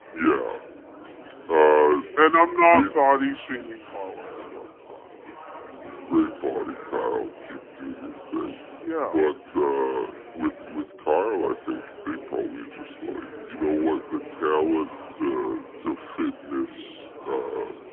yeah, uh, and I'm not they... body shaming Kyle. I love Kyle. Great just body, saying. Kyle. Keep doing your thing. Yeah. But uh, with with Kyle, I think they probably just like you know what the talent to to fitness uh